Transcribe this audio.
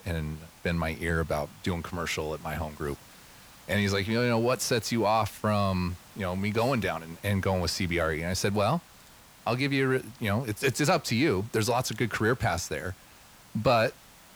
and bend my ear about doing commercial at my home group. And he's like, you know, you know what sets you off from you know me going down and, and going with CBRE? And I said, well, I'll give you. A, you know, it's, it's it's up to you. There's lots of good career paths there, but